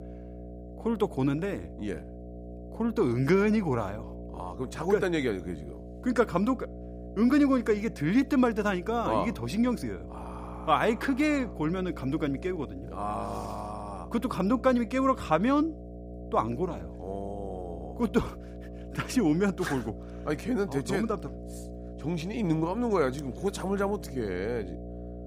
코를 또 고는데, 예. 코를 또 은근히 골라요 아, 그럼 자고 있다는 그러니까, 얘기 아니에요, 그 지금? 그러니까, 감독, 은근히 고니까 이게 들릴 듯말듯 하니까 아. 이게 더 신경쓰여요. 아. 아예 크게 골면은 감독가님이 깨우거든요. 아. 그것도 감독가님이 깨우러 가면 또안 골아요. 그것도 다시 오면 또 골고. 아니, 걔는 아, 대체? 너무 정신이 있는 거 없는 거야, 지금. 그거 잠을 자면 어떡해.